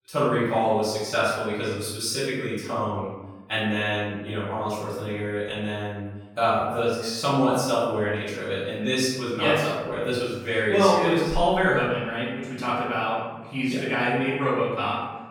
total recall was successful because of specifically tone and then you know arnold schwarzenegger and then uh the somewhat self-aware nature of it and this was not yes. self-aware this was very well serious. it was paul verhoeven right which we talked about he's yeah. the guy who made robocop